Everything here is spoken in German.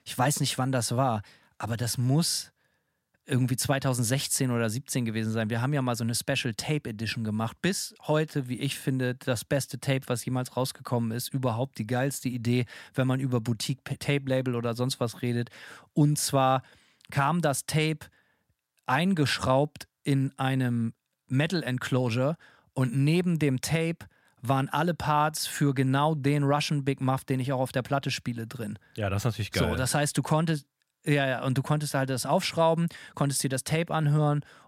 ich weiß nicht wann das war, aber das muss irgendwie 2016 oder 2017 gewesen sein. Wir haben ja mal so eine Special Tape Edition gemacht. Bis heute, wie ich finde, das beste Tape, was jemals rausgekommen ist. Überhaupt die geilste Idee, wenn man über Boutique Tape Label oder sonst was redet. Und zwar kam das Tape eingeschraubt in einem Metal Enclosure und neben dem Tape waren alle Parts für genau den Russian Big Muff, den ich auch auf der Platte spiele drin. Ja, das ist natürlich geil. So, das heißt, du konntest, ja, ja und du konntest halt das aufschrauben, konntest dir das Tape anhören